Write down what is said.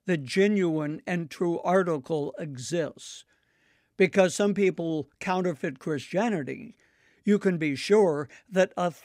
the genuine and true article exists. Because some people counterfeit Christianity, you can be sure that